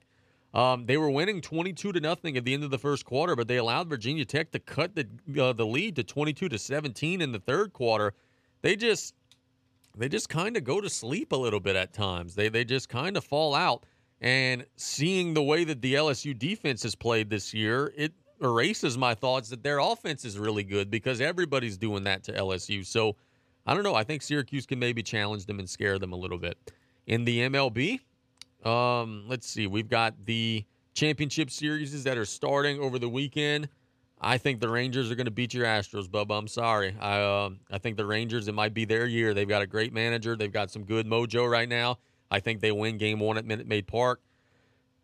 they were winning twenty-two to nothing at the end of the first quarter, but they allowed Virginia Tech to cut the uh, the lead to twenty-two to seventeen in the third quarter. They just they just kind of go to sleep a little bit at times. They they just kind of fall out. And seeing the way that the LSU defense has played this year, it erases my thoughts that their offense is really good because everybody's doing that to LSU. So I don't know. I think Syracuse can maybe challenge them and scare them a little bit. In the MLB, um, let's see. We've got the championship series that are starting over the weekend. I think the Rangers are going to beat your Astros, Bubba. I'm sorry. I, uh, I think the Rangers, it might be their year. They've got a great manager. They've got some good mojo right now. I think they win game one at Minute Maid Park.